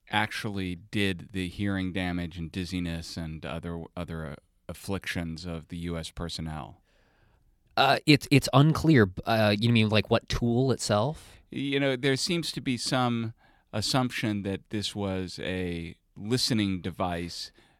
actually did the hearing damage and dizziness and other other uh, afflictions of the U.S. personnel? Uh, it's it's unclear. Uh, you mean like what tool itself? You know, there seems to be some assumption that this was a listening device.